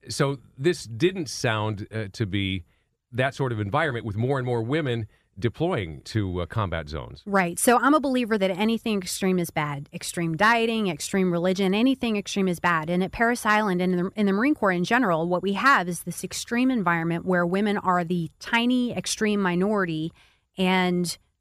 So this didn't sound uh, to be that sort of environment with more and more women deploying to uh, combat zones. Right. So I'm a believer that anything extreme is bad extreme dieting, extreme religion, anything extreme is bad. And at Paris Island and in the, in the Marine Corps in general, what we have is this extreme environment where women are the tiny, extreme minority and